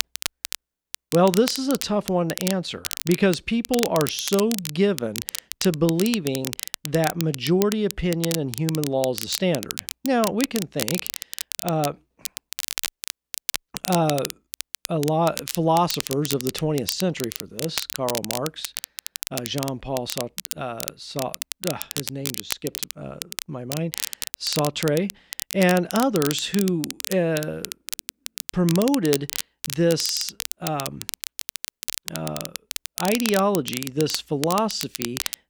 Well, this is a tough one to answer because people are so given to believing that majority opinion and human law is the standard. Now, we can think uh, uh, a lot of philosophers of the 20th century for this, Karl Marx, uh, Jean-Paul Saut, uh, uh, his name just skipped uh, my mind, Sautre, and others who uh, promoted this um, uh, ideology, this philosophy